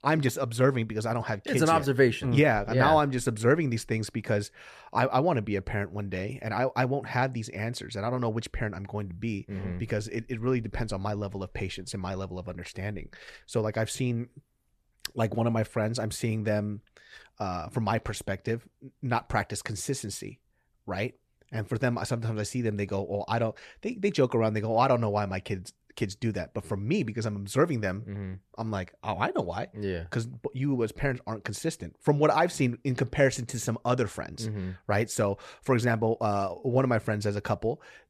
i'm just observing because i don't have kids it's an yet. observation yeah, yeah now i'm just observing these things because i, I want to be a parent one day and I, I won't have these answers and i don't know which parent i'm going to be mm-hmm. because it, it really depends on my level of patience and my level of understanding so like i've seen like one of my friends i'm seeing them uh, from my perspective not practice consistency right and for them sometimes i see them they go oh i don't they they joke around they go oh, i don't know why my kids Kids do that, but for me, because I'm observing them, mm-hmm. I'm like, "Oh, I know why. Yeah, because you as parents aren't consistent." From what I've seen, in comparison to some other friends, mm-hmm. right? So, for example, uh, one of my friends as a couple,